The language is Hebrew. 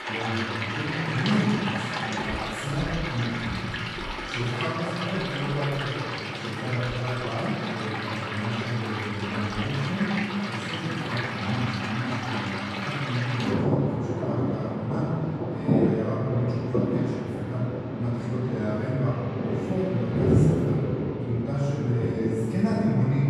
יום הכיפורים. אני אמליץ על, על עצמות המתים של זוכת פרס נובל, אולגה טוקרצ'וק, שיצא באחוזת בית, בתרגומה של מרים בורנשטיין, וזה ספר נפלא, ממש, ממש, אני כל כך נהניתי ממנו. אחד הטובים שקראתי לאחרונה, עיירה פולנית שכוחת אל, שלפתע מתחילות להיערם בה גופות, במרכז הספר. דמותה של uh, זקנה תימהונית,